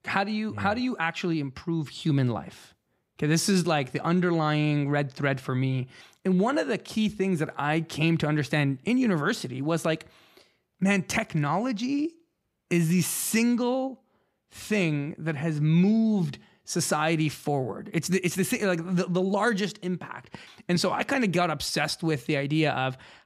How do you yeah. how do you actually improve human life? Okay, this is like the underlying red thread for me. And one of the key things that I came to understand in university was like man, technology is the single thing that has moved society forward it's, the, it's the, like the, the largest impact and so i kind of got obsessed with the idea of